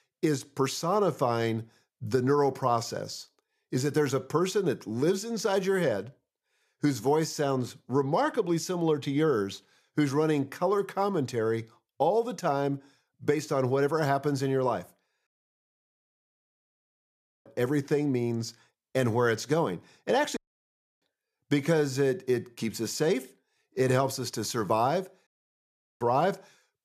is personifying the neural process is that there's a person that lives inside your head whose voice sounds remarkably similar to yours, who's running color commentary all the time based on whatever happens in your life. everything means and where it's going. And actually because it it keeps us safe. It helps us to survive, thrive,